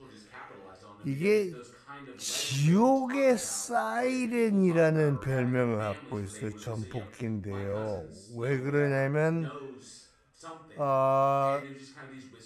이게 지옥의 사이렌이라는 별명을 갖고 있어요 전폭기인데요. 왜 그러냐면 아 어,